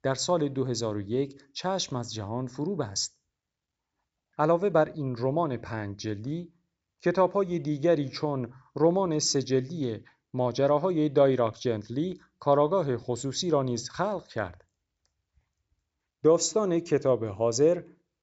در سال 2001 چشم از جهان فرو بست. علاوه بر این رمان پنجلی جلدی، کتاب های دیگری چون رمان سه جلدی ماجراهای دایراک جنتلی کاراگاه خصوصی را نیز خلق کرد. داستان کتاب حاضر